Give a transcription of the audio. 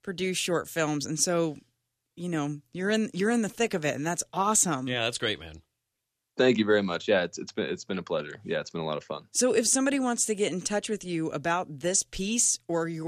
produce short films, and so you know, you're in you're in the thick of it and that's awesome. Yeah, that's great, man. Thank you very much. Yeah, it's it's been it's been a pleasure. Yeah, it's been a lot of fun. So if somebody wants to get in touch with you about this piece or